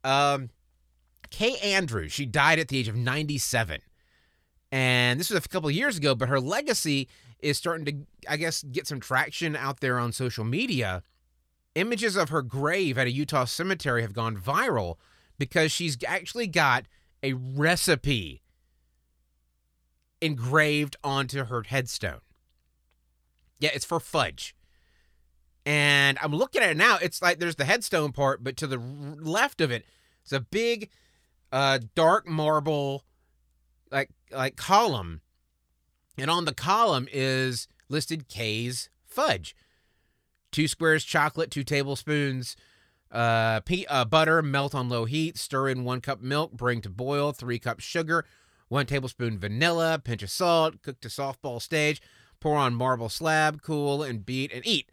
Um, Kay Andrews, she died at the age of 97, and this was a couple of years ago. But her legacy is starting to, I guess, get some traction out there on social media. Images of her grave at a Utah cemetery have gone viral. Because she's actually got a recipe engraved onto her headstone. Yeah, it's for fudge, and I'm looking at it now. It's like there's the headstone part, but to the left of it, it's a big, uh, dark marble, like like column, and on the column is listed Kay's Fudge, two squares chocolate, two tablespoons. Uh, pee, uh, butter melt on low heat. Stir in one cup milk. Bring to boil. Three cups sugar, one tablespoon vanilla, pinch of salt. Cook to softball stage. Pour on marble slab. Cool and beat and eat.